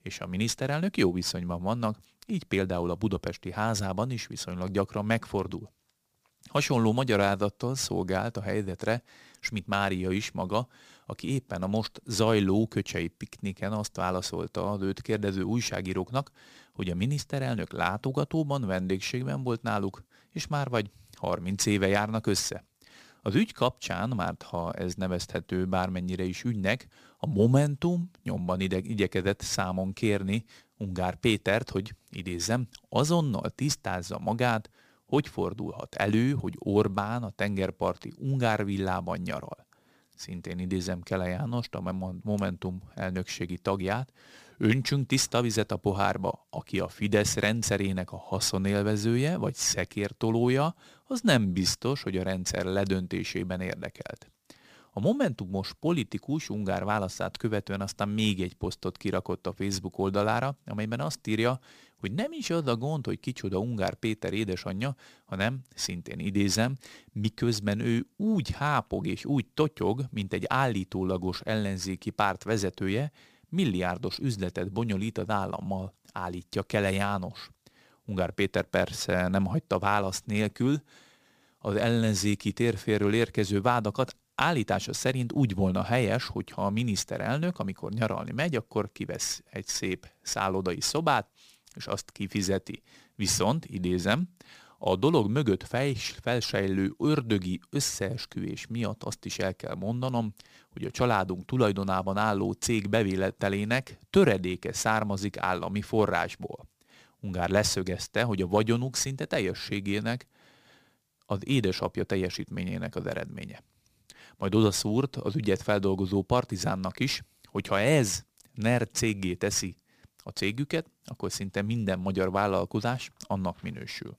és a miniszterelnök jó viszonyban vannak, így például a budapesti házában is viszonylag gyakran megfordul. Hasonló magyarázattal szolgált a helyzetre, és Mária is maga, aki éppen a most zajló köcsei pikniken azt válaszolta az őt kérdező újságíróknak, hogy a miniszterelnök látogatóban, vendégségben volt náluk, és már vagy 30 éve járnak össze. Az ügy kapcsán, mert ha ez nevezhető bármennyire is ügynek, a momentum nyomban igyekedett számon kérni Ungár Pétert, hogy idézzem, azonnal tisztázza magát, hogy fordulhat elő, hogy Orbán a tengerparti Ungárvillában nyaral? Szintén idézem Kele Jánost, a Momentum elnökségi tagját. Öntsünk tiszta vizet a pohárba, aki a Fidesz rendszerének a haszonélvezője vagy szekértolója, az nem biztos, hogy a rendszer ledöntésében érdekelt. A Momentumos politikus Ungár válaszát követően aztán még egy posztot kirakott a Facebook oldalára, amelyben azt írja, hogy nem is az a gond, hogy kicsoda Ungár Péter édesanyja, hanem, szintén idézem, miközben ő úgy hápog és úgy totyog, mint egy állítólagos ellenzéki párt vezetője, milliárdos üzletet bonyolít az állammal, állítja Kele János. Ungár Péter persze nem hagyta választ nélkül az ellenzéki térférről érkező vádakat, Állítása szerint úgy volna helyes, hogyha a miniszterelnök, amikor nyaralni megy, akkor kivesz egy szép szállodai szobát, és azt kifizeti. Viszont, idézem, a dolog mögött felsejlő ördögi összeesküvés miatt azt is el kell mondanom, hogy a családunk tulajdonában álló cég bevillettelének töredéke származik állami forrásból. Ungár leszögezte, hogy a vagyonuk szinte teljességének az édesapja teljesítményének az eredménye majd oda szúrt az ügyet feldolgozó partizánnak is, hogy ha ez NER céggé teszi a cégüket, akkor szinte minden magyar vállalkozás annak minősül.